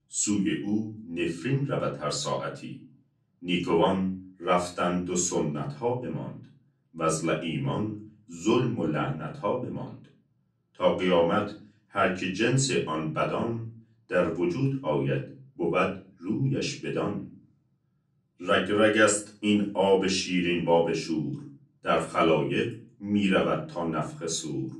سوی او نفرین رود هر ساعتی نیکوان رفتند و سنت بماند وزل ایمان و از ظلم و لعنت بماند تا قیامت هر که جنس آن بدان در وجود آید بود رویش بدان رگ رگ است این آب شیرین واب شور در خلایق میرود تا نفخ سور